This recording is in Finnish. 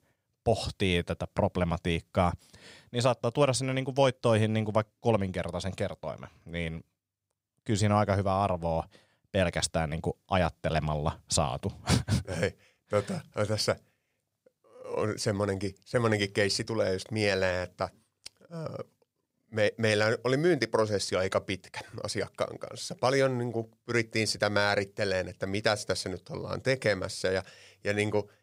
pohtii tätä problematiikkaa, niin saattaa tuoda sinne niin kuin voittoihin niin kuin vaikka kolminkertaisen kertoimen. Niin kyllä siinä on aika hyvä arvoa pelkästään niin kuin ajattelemalla saatu. Ei, tota, tässä... On semmoinenkin keissi tulee just mieleen, että uh, me, meillä oli myyntiprosessi aika pitkä asiakkaan kanssa. Paljon niin kuin, pyrittiin sitä määrittelemään, että mitä tässä nyt ollaan tekemässä. Ja, ja niin